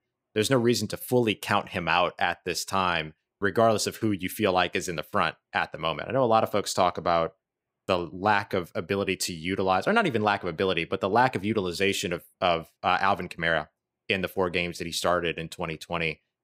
there's no reason to fully count him out at this time, regardless of who you feel like is in the front at the moment. I know a lot of folks talk about the lack of ability to utilize, or not even lack of ability, but the lack of utilization of, of uh, Alvin Kamara in the four games that he started in 2020.